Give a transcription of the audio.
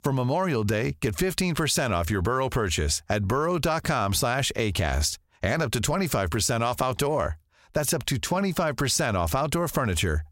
from امور برو purchase of out per